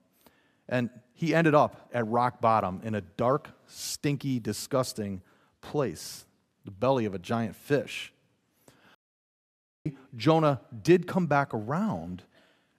and he ended up at rock bottom in a dark, stinky, disgusting place, the belly of a giant fish. Jonah did come back around,